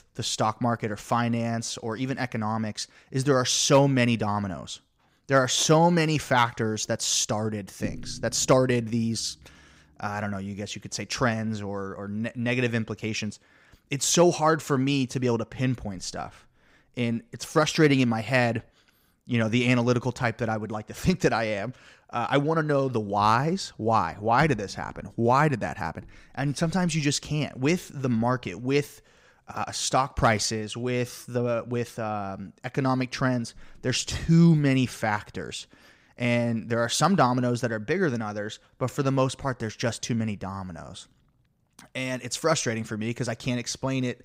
the stock market or finance or even economics is there are so many dominoes. There are so many factors that started things, that started these. I don't know. You guess you could say trends or or ne- negative implications. It's so hard for me to be able to pinpoint stuff, and it's frustrating in my head. You know, the analytical type that I would like to think that I am. Uh, I want to know the whys. Why? Why did this happen? Why did that happen? And sometimes you just can't with the market, with uh, stock prices, with the with um, economic trends. There's too many factors and there are some dominoes that are bigger than others but for the most part there's just too many dominoes and it's frustrating for me because i can't explain it